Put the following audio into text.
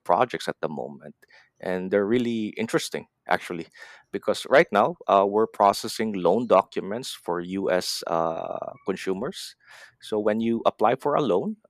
projects at the moment and they're really interesting, actually, because right now uh, we're processing loan documents for US uh, consumers. So, when you apply for a loan,